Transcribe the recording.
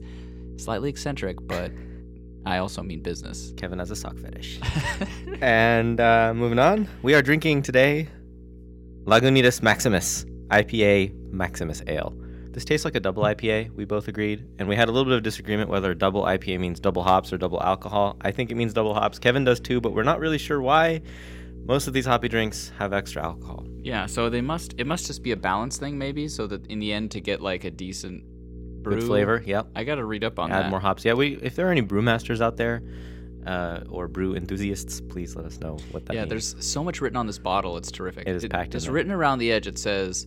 slightly eccentric, but. i also mean business kevin has a sock fetish and uh, moving on we are drinking today lagunitas maximus ipa maximus ale this tastes like a double ipa we both agreed and we had a little bit of a disagreement whether double ipa means double hops or double alcohol i think it means double hops kevin does too but we're not really sure why most of these hoppy drinks have extra alcohol yeah so they must it must just be a balance thing maybe so that in the end to get like a decent Brew good flavor, yeah. I gotta read up on Add that. Add more hops, yeah. We, if there are any brewmasters out there, uh, or brew enthusiasts, please let us know what that yeah, means. Yeah, there's so much written on this bottle, it's terrific. It is it, packed. It's in it. written around the edge. It says,